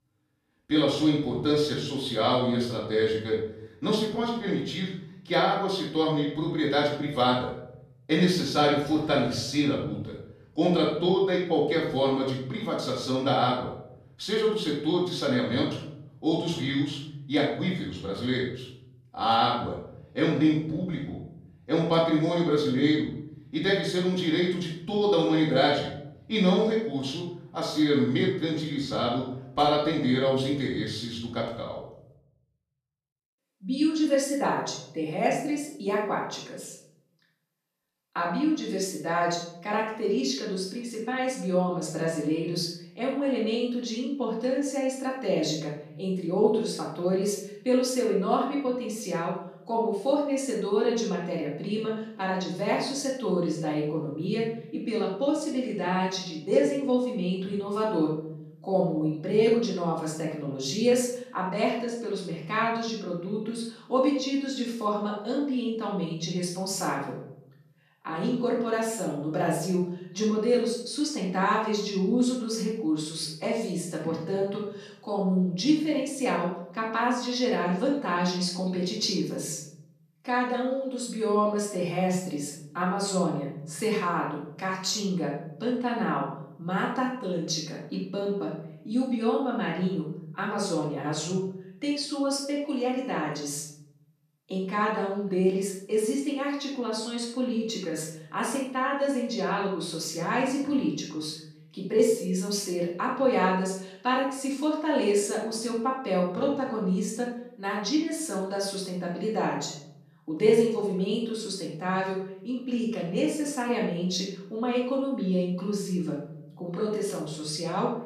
Pela sua importância social e estratégica, não se pode permitir que a água se torne propriedade privada. É necessário fortalecer a luta contra toda e qualquer forma de privatização da água, seja do setor de saneamento ou dos rios e aquíferos brasileiros. A água é um bem público, é um patrimônio brasileiro e deve ser um direito de toda a humanidade, e não um recurso a ser mercantilizado para atender aos interesses do capital. Biodiversidade terrestres e aquáticas. A biodiversidade, característica dos principais biomas brasileiros, é um elemento de importância estratégica, entre outros fatores, pelo seu enorme potencial como fornecedora de matéria-prima para diversos setores da economia e pela possibilidade de desenvolvimento inovador, como o emprego de novas tecnologias abertas pelos mercados de produtos obtidos de forma ambientalmente responsável. A incorporação no Brasil de modelos sustentáveis de uso dos recursos é vista, portanto, como um diferencial capaz de gerar vantagens competitivas. Cada um dos biomas terrestres Amazônia, Cerrado, Caatinga, Pantanal, Mata Atlântica e Pampa e o bioma marinho Amazônia Azul tem suas peculiaridades. Em cada um deles existem articulações políticas assentadas em diálogos sociais e políticos, que precisam ser apoiadas para que se fortaleça o seu papel protagonista na direção da sustentabilidade. O desenvolvimento sustentável implica necessariamente uma economia inclusiva, com proteção social